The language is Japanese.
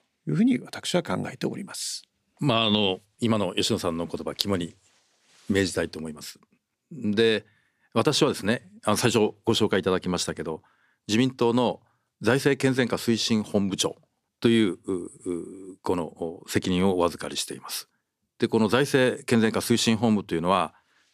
いうふうに私は考えております。まあ、あの今のの吉野さんの言葉肝に命じたいいと思いますで私はですねあの、最初ご紹介いただきましたけど、自民党の財政健全化推進本部長という、ううこの、責任をお預かりしています。で、この財政健全化推進本部というのは